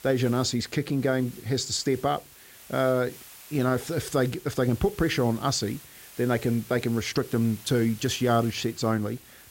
De- Dejan kicking game has to step up. Uh, you know, if, if they if they can put pressure on Usie, then they can they can restrict them to just yardage sets only